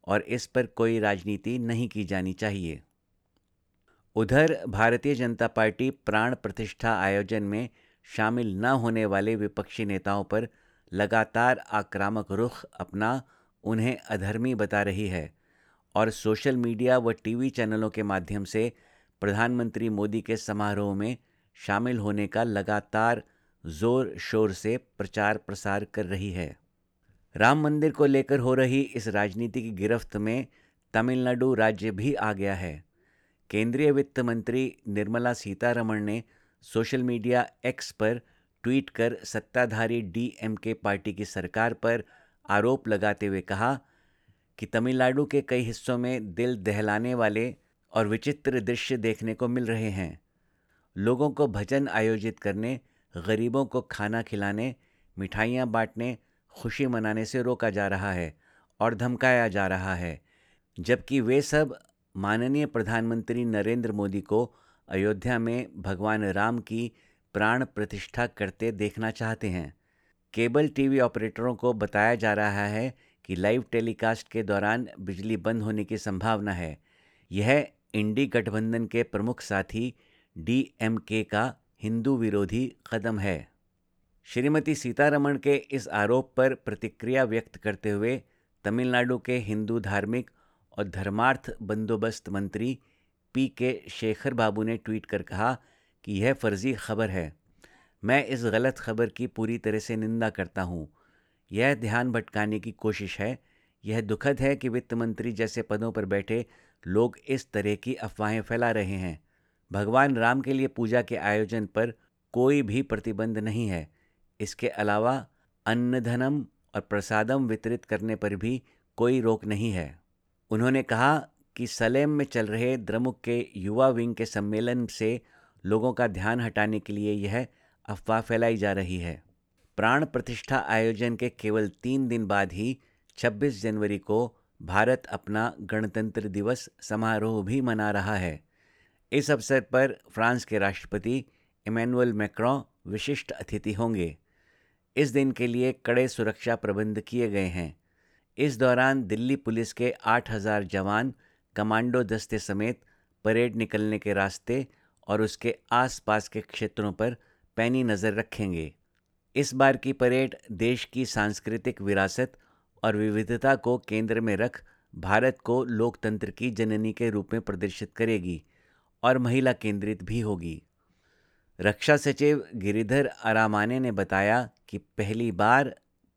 और इस पर कोई राजनीति नहीं की जानी चाहिए उधर भारतीय जनता पार्टी प्राण प्रतिष्ठा आयोजन में शामिल न होने वाले विपक्षी नेताओं पर लगातार आक्रामक रुख अपना उन्हें अधर्मी बता रही है और सोशल मीडिया व टीवी चैनलों के माध्यम से प्रधानमंत्री मोदी के समारोह में शामिल होने का लगातार जोर शोर से प्रचार प्रसार कर रही है राम मंदिर को लेकर हो रही इस राजनीति की गिरफ्त में तमिलनाडु राज्य भी आ गया है केंद्रीय वित्त मंत्री निर्मला सीतारमण ने सोशल मीडिया एक्स पर ट्वीट कर सत्ताधारी डीएमके पार्टी की सरकार पर आरोप लगाते हुए कहा कि तमिलनाडु के कई हिस्सों में दिल दहलाने वाले और विचित्र दृश्य देखने को मिल रहे हैं लोगों को भजन आयोजित करने गरीबों को खाना खिलाने मिठाइयाँ बाँटने खुशी मनाने से रोका जा रहा है और धमकाया जा रहा है जबकि वे सब माननीय प्रधानमंत्री नरेंद्र मोदी को अयोध्या में भगवान राम की प्राण प्रतिष्ठा करते देखना चाहते हैं केबल टीवी ऑपरेटरों को बताया जा रहा है कि लाइव टेलीकास्ट के दौरान बिजली बंद होने की संभावना है यह इंडी गठबंधन के प्रमुख साथी डीएमके का हिंदू विरोधी कदम है श्रीमती सीतारमण के इस आरोप पर प्रतिक्रिया व्यक्त करते हुए तमिलनाडु के हिंदू धार्मिक और धर्मार्थ बंदोबस्त मंत्री पी के शेखर बाबू ने ट्वीट कर कहा कि यह फर्जी खबर है मैं इस गलत खबर की पूरी तरह से निंदा करता हूँ यह ध्यान भटकाने की कोशिश है यह दुखद है कि वित्त मंत्री जैसे पदों पर बैठे लोग इस तरह की अफवाहें फैला रहे हैं भगवान राम के लिए पूजा के आयोजन पर कोई भी प्रतिबंध नहीं है इसके अलावा अन्नधनम और प्रसादम वितरित करने पर भी कोई रोक नहीं है उन्होंने कहा कि सलेम में चल रहे द्रमुक के युवा विंग के सम्मेलन से लोगों का ध्यान हटाने के लिए यह अफवाह फैलाई जा रही है प्राण प्रतिष्ठा आयोजन के केवल तीन दिन बाद ही 26 जनवरी को भारत अपना गणतंत्र दिवस समारोह भी मना रहा है इस अवसर पर फ्रांस के राष्ट्रपति इमैनुअल मैक्रों विशिष्ट अतिथि होंगे इस दिन के लिए कड़े सुरक्षा प्रबंध किए गए हैं इस दौरान दिल्ली पुलिस के 8000 जवान कमांडो दस्ते समेत परेड निकलने के रास्ते और उसके आसपास के क्षेत्रों पर पैनी नज़र रखेंगे इस बार की परेड देश की सांस्कृतिक विरासत और विविधता को केंद्र में रख भारत को लोकतंत्र की जननी के रूप में प्रदर्शित करेगी और महिला केंद्रित भी होगी रक्षा सचिव गिरिधर अरामाने ने बताया कि पहली बार